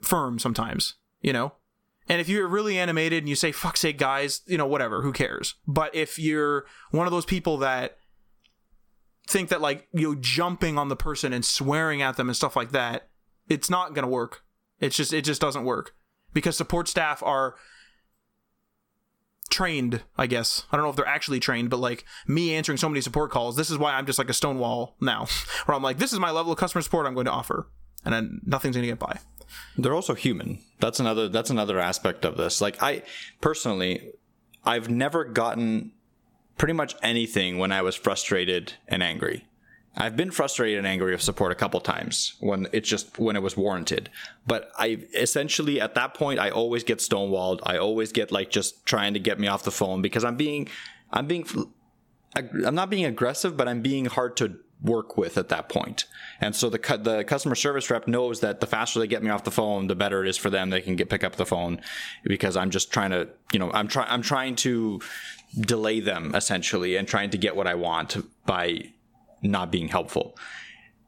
firm sometimes, you know? And if you're really animated and you say, fuck's sake, guys, you know, whatever, who cares? But if you're one of those people that think that, like, you're jumping on the person and swearing at them and stuff like that, it's not gonna work. It's just, it just doesn't work because support staff are trained, I guess. I don't know if they're actually trained, but like, me answering so many support calls, this is why I'm just like a stonewall now, where I'm like, this is my level of customer support I'm going to offer. And then nothing's going to get by. They're also human. That's another, that's another aspect of this. Like I personally, I've never gotten pretty much anything when I was frustrated and angry. I've been frustrated and angry of support a couple times when it's just when it was warranted. But I essentially at that point, I always get stonewalled. I always get like just trying to get me off the phone because I'm being I'm being I'm not being aggressive, but I'm being hard to work with at that point and so the the customer service rep knows that the faster they get me off the phone the better it is for them they can get pick up the phone because i'm just trying to you know i'm trying i'm trying to delay them essentially and trying to get what i want by not being helpful